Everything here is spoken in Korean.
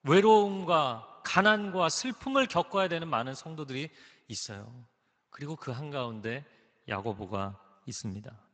외로움과 가난과 슬픔을 겪어야 되는 많은 성도들이 있어요. 그리고 그한 가운데 야고보가 있습니다.